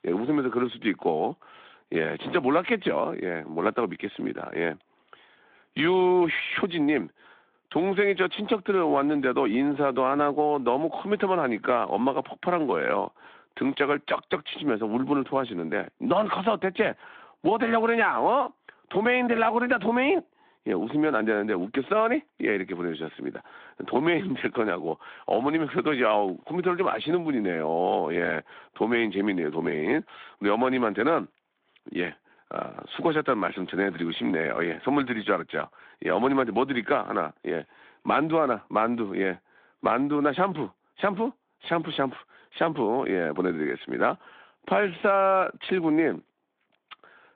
예, 웃으면서 그럴 수도 있고. 예, 진짜 몰랐겠죠? 예, 몰랐다고 믿겠습니다. 예. 유효진님, 동생이 저 친척들은 왔는데도 인사도 안 하고 너무 커뮤니만 하니까 엄마가 폭발한 거예요. 등짝을 쩍쩍 치시면서 울분을 토하시는데, 넌 커서 어땠뭐 되려고 그러냐? 어? 도메인 되려고 그러냐, 도메인? 예, 웃으면 안 되는데, 웃겼어니? 예, 이렇게 보내주셨습니다. 도메인 될 거냐고. 어머님이 그래도, 야우, 컴퓨터를 좀 아시는 분이네요. 예, 도메인 재밌네요, 도메인. 우리 어머님한테는, 예, 아, 수고하셨다는 말씀 전해드리고 싶네요. 어, 예, 선물 드릴 줄 알았죠. 예, 어머님한테 뭐 드릴까? 하나, 예. 만두 하나, 만두, 예. 만두나 샴푸, 샴푸? 샴푸, 샴푸, 샴푸, 예, 보내드리겠습니다. 8479님.